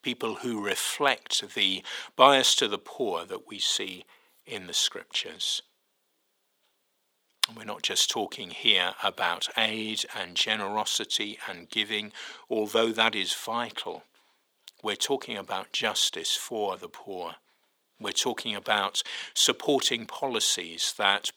people who reflect the bias to the poor that we see in the scriptures. And we're not just talking here about aid and generosity and giving, although that is vital. We're talking about justice for the poor. We're talking about supporting policies that